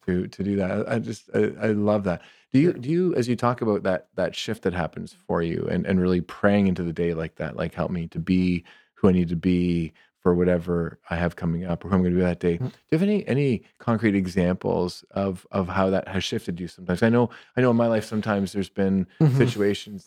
to to do that. I just I, I love that. Do you yeah. do you as you talk about that that shift that happens for you and, and really praying into the day like that, like help me to be who I need to be? For whatever I have coming up, or who I'm going to be that day, mm-hmm. do you have any, any concrete examples of of how that has shifted you? Sometimes I know I know in my life sometimes there's been mm-hmm. situations